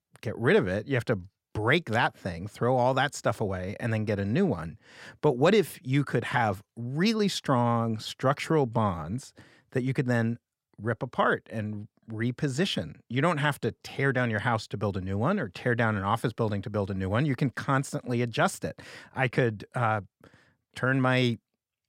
get rid of it, you have to Break that thing, throw all that stuff away, and then get a new one. But what if you could have really strong structural bonds that you could then rip apart and reposition? You don't have to tear down your house to build a new one or tear down an office building to build a new one. You can constantly adjust it. I could uh, turn my